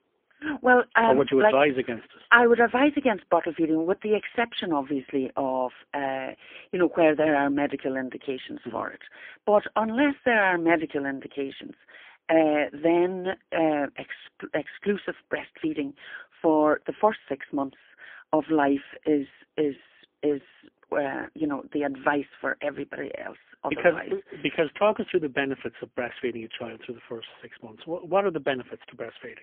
Well, um, or would you like, advise against it? I would advise against bottle feeding, with the exception, obviously, of uh, you know where there are medical indications mm-hmm. for it. But unless there are medical indications, uh, then uh, ex- exclusive breastfeeding for the first six months of life is is is uh, you know the advice for everybody else. Otherwise. Because because talk us through the benefits of breastfeeding a child through the first six months. what, what are the benefits to